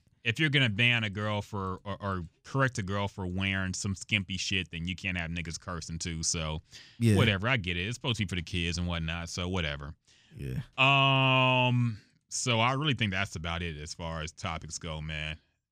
If you're gonna ban a girl for or, or correct a girl for wearing some skimpy shit, then you can't have niggas cursing too. So, yeah. whatever. I get it. It's supposed to be for the kids and whatnot. So whatever. Yeah. Um. So I really think that's about it as far as topics go, man. Yeah.